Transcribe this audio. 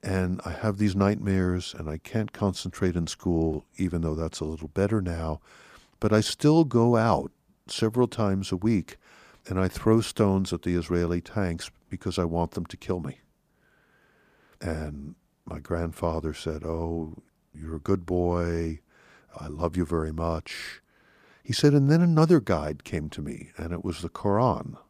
and I have these nightmares and I can't concentrate in school, even though that's a little better now. But I still go out several times a week and I throw stones at the Israeli tanks because I want them to kill me. And my grandfather said, Oh, you're a good boy. I love you very much. He said, and then another guide came to me, and it was the Quran.